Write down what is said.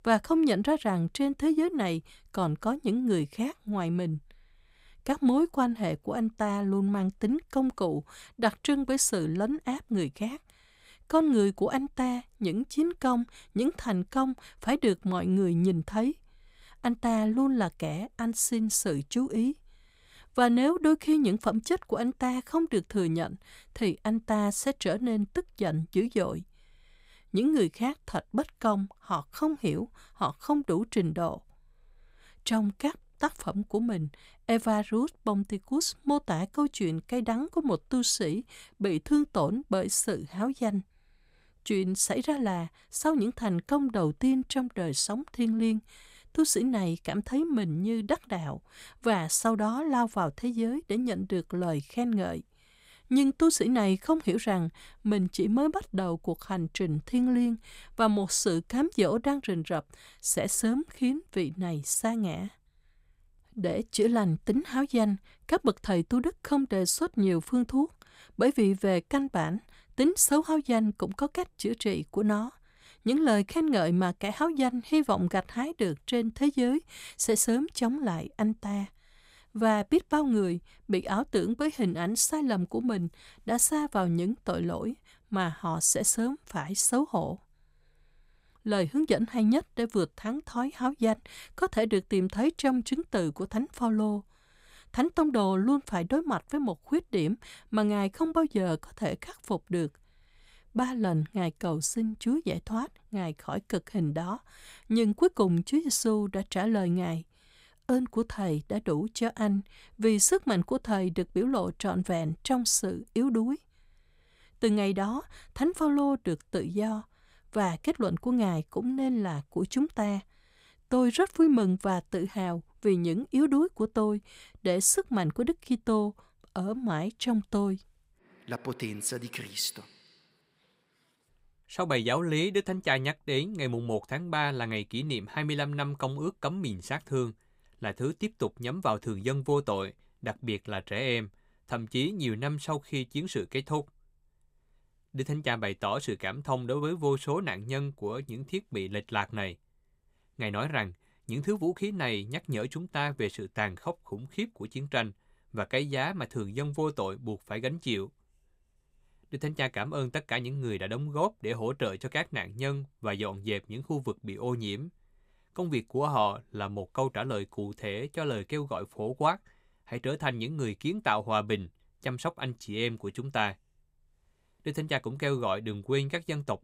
và không nhận ra rằng trên thế giới này còn có những người khác ngoài mình các mối quan hệ của anh ta luôn mang tính công cụ, đặc trưng với sự lấn áp người khác. Con người của anh ta, những chiến công, những thành công phải được mọi người nhìn thấy. Anh ta luôn là kẻ anh xin sự chú ý. Và nếu đôi khi những phẩm chất của anh ta không được thừa nhận, thì anh ta sẽ trở nên tức giận dữ dội. Những người khác thật bất công, họ không hiểu, họ không đủ trình độ. Trong các tác phẩm của mình, Eva Ruth Ponticus mô tả câu chuyện cay đắng của một tu sĩ bị thương tổn bởi sự háo danh. Chuyện xảy ra là, sau những thành công đầu tiên trong đời sống thiên liêng, tu sĩ này cảm thấy mình như đắc đạo và sau đó lao vào thế giới để nhận được lời khen ngợi. Nhưng tu sĩ này không hiểu rằng mình chỉ mới bắt đầu cuộc hành trình thiên liêng và một sự cám dỗ đang rình rập sẽ sớm khiến vị này xa ngã để chữa lành tính háo danh, các bậc thầy tu đức không đề xuất nhiều phương thuốc, bởi vì về căn bản, tính xấu háo danh cũng có cách chữa trị của nó. Những lời khen ngợi mà kẻ háo danh hy vọng gặt hái được trên thế giới sẽ sớm chống lại anh ta. Và biết bao người bị ảo tưởng với hình ảnh sai lầm của mình đã xa vào những tội lỗi mà họ sẽ sớm phải xấu hổ lời hướng dẫn hay nhất để vượt thắng thói háo danh có thể được tìm thấy trong chứng từ của Thánh Phaolô. Thánh Tông Đồ luôn phải đối mặt với một khuyết điểm mà Ngài không bao giờ có thể khắc phục được. Ba lần Ngài cầu xin Chúa giải thoát Ngài khỏi cực hình đó, nhưng cuối cùng Chúa Giêsu đã trả lời Ngài, ơn của Thầy đã đủ cho anh vì sức mạnh của Thầy được biểu lộ trọn vẹn trong sự yếu đuối. Từ ngày đó, Thánh Phaolô được tự do, và kết luận của Ngài cũng nên là của chúng ta. Tôi rất vui mừng và tự hào vì những yếu đuối của tôi để sức mạnh của Đức Kitô ở mãi trong tôi. La potenza di Sau bài giáo lý, Đức Thánh Cha nhắc đến ngày mùng 1 tháng 3 là ngày kỷ niệm 25 năm công ước cấm miền sát thương, là thứ tiếp tục nhắm vào thường dân vô tội, đặc biệt là trẻ em, thậm chí nhiều năm sau khi chiến sự kết thúc. Đức Thánh Cha bày tỏ sự cảm thông đối với vô số nạn nhân của những thiết bị lệch lạc này. Ngài nói rằng, những thứ vũ khí này nhắc nhở chúng ta về sự tàn khốc khủng khiếp của chiến tranh và cái giá mà thường dân vô tội buộc phải gánh chịu. Đức Thánh Cha cảm ơn tất cả những người đã đóng góp để hỗ trợ cho các nạn nhân và dọn dẹp những khu vực bị ô nhiễm. Công việc của họ là một câu trả lời cụ thể cho lời kêu gọi phổ quát, hãy trở thành những người kiến tạo hòa bình, chăm sóc anh chị em của chúng ta. Đức Thánh Cha cũng kêu gọi đừng quên các dân tộc